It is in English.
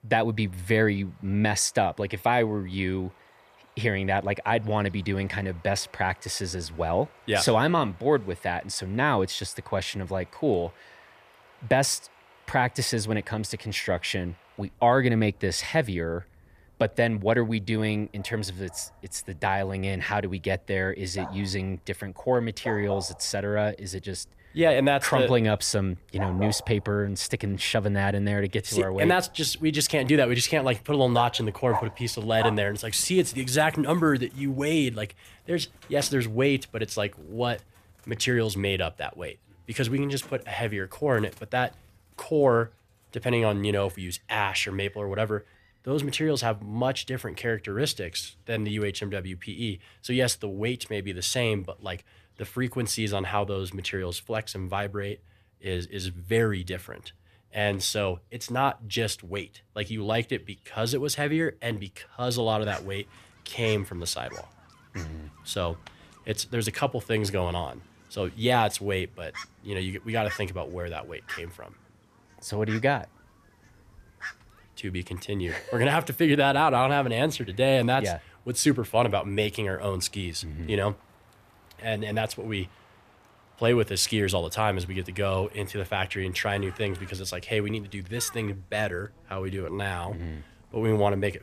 that would be very messed up. Like if I were you hearing that like i'd want to be doing kind of best practices as well yeah so i'm on board with that and so now it's just the question of like cool best practices when it comes to construction we are going to make this heavier but then, what are we doing in terms of it's it's the dialing in? How do we get there? Is it using different core materials, et cetera? Is it just yeah, and that's crumpling the, up some you know newspaper and sticking shoving that in there to get see, to our weight? And that's just we just can't do that. We just can't like put a little notch in the core and put a piece of lead in there. And it's like, see, it's the exact number that you weighed. Like there's yes, there's weight, but it's like what materials made up that weight? Because we can just put a heavier core in it, but that core, depending on you know if we use ash or maple or whatever those materials have much different characteristics than the U H M W P E. So yes, the weight may be the same, but like the frequencies on how those materials flex and vibrate is, is very different. And so it's not just weight. Like you liked it because it was heavier and because a lot of that weight came from the sidewall. Mm-hmm. So it's, there's a couple things going on. So yeah, it's weight, but you know, you, we gotta think about where that weight came from. So what do you got? To be continued. We're gonna have to figure that out. I don't have an answer today. And that's yeah. what's super fun about making our own skis, mm-hmm. you know? And and that's what we play with as skiers all the time is we get to go into the factory and try new things because it's like, hey, we need to do this thing better how we do it now. Mm-hmm. But we wanna make